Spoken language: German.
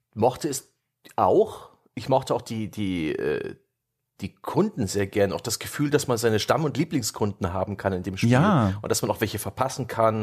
Mochte es auch? Ich mochte auch die. die äh die Kunden sehr gern, auch das Gefühl, dass man seine Stamm- und Lieblingskunden haben kann in dem Spiel. Ja. Und dass man auch welche verpassen kann.